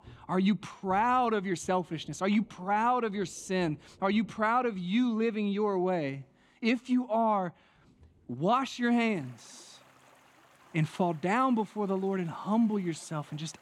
are you proud of your selfishness? Are you proud of your sin? Are you proud of you living your way? If you are, wash your hands and fall down before the Lord and humble yourself and just